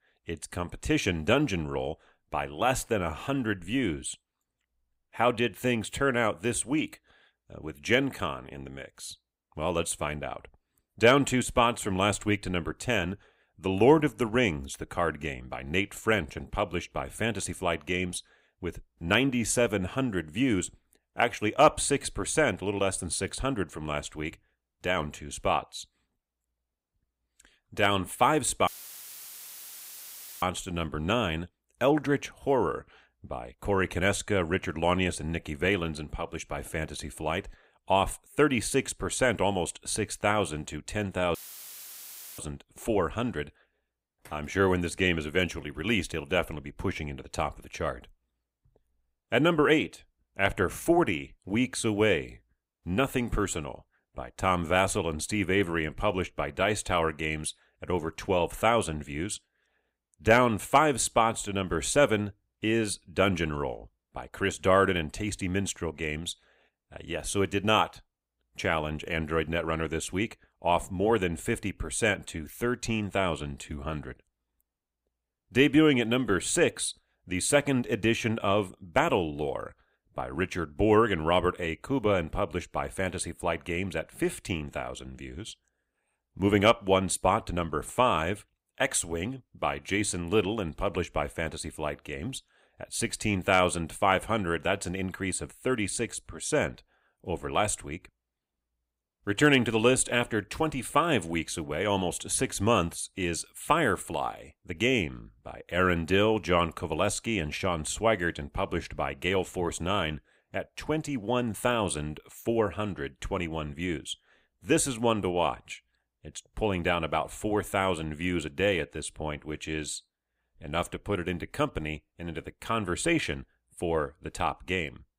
its competition, Dungeon Roll, by less than a 100 views. How did things turn out this week? Uh, with gen con in the mix well let's find out down two spots from last week to number ten the lord of the rings the card game by nate french and published by fantasy flight games with ninety seven hundred views actually up six percent a little less than six hundred from last week down two spots down five spots to number nine eldritch horror by corey kaneska richard Launius, and nicky valens and published by fantasy flight off 36%, almost 6,000 to 10,400. I'm sure when this game is eventually released, it'll definitely be pushing into the top of the chart. At number 8, after 40 weeks away, Nothing Personal by Tom Vassell and Steve Avery and published by Dice Tower Games at over 12,000 views. Down 5 spots to number 7 is Dungeon Roll by Chris Darden and Tasty Minstrel Games. Uh, yes, so it did not. Challenge Android Netrunner this week off more than 50% to 13,200. Debuting at number 6, the second edition of Battle Lore by Richard Borg and Robert A. Kuba and published by Fantasy Flight Games at 15,000 views. Moving up one spot to number 5, X Wing by Jason Little and published by Fantasy Flight Games at 16,500. That's an increase of 36% over last week. Returning to the list after 25 weeks away, almost six months, is Firefly, the game by Aaron Dill, John Kowaleski, and Sean Swigert and published by Gale Force 9 at 21,421 views. This is one to watch. It's pulling down about 4,000 views a day at this point, which is enough to put it into company and into the conversation for the top game.